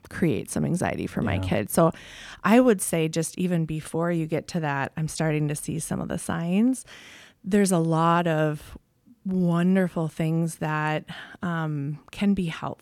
Create some anxiety for my yeah. kid. So, I would say just even before you get to that, I'm starting to see some of the signs. There's a lot of wonderful things that um, can be